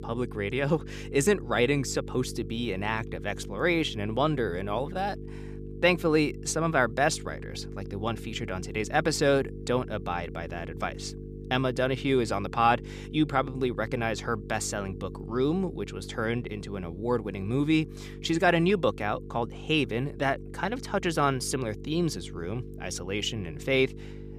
public radio? Isn't writing supposed to be an act of exploration and wonder and all of that? Thankfully, some of our best writers, like the one featured on today's episode, don't abide by that advice. Emma Donahue is on the pod. You probably recognize her best selling book, Room, which was turned into an award winning movie. She's got a new book out called Haven that kind of touches on similar themes as Room, Isolation, and Faith,